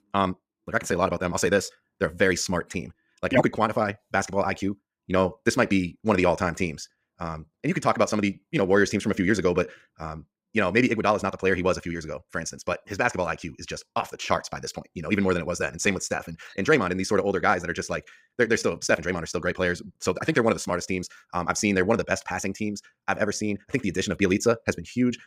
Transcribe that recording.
Um, look, I can say a lot about them. I'll say this: they're a very smart team. Like if yep. you could quantify basketball IQ, you know, this might be one of the all-time teams. Um, and you could talk about some of the, you know, Warriors teams from a few years ago, but um you know maybe Igudala is not the player he was a few years ago for instance but his basketball IQ is just off the charts by this point you know even more than it was then and same with Steph and and Draymond and these sort of older guys that are just like they they're still Steph and Draymond are still great players so i think they're one of the smartest teams um i've seen they're one of the best passing teams i've ever seen i think the addition of Bielitza has been huge